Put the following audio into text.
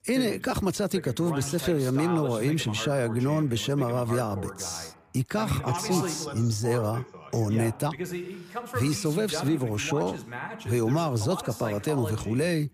הנה, כך מצאתי כתוב בספר ימים נוראים של שי עגנון בשם הרב יעבץ. ייקח עציץ עם זרע, או נטע, ויסובב סביב ראשו, ויאמר זאת כפרתנו וכולי,